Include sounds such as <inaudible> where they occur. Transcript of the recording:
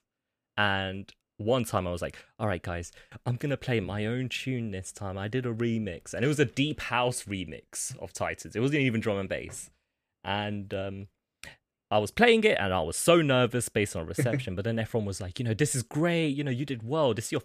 and one time I was like, all right, guys, I'm gonna play my own tune this time. I did a remix and it was a deep house remix of Titans. It wasn't even drum and bass. And um I was playing it and I was so nervous based on reception, <laughs> but then everyone was like, you know, this is great, you know, you did well. This is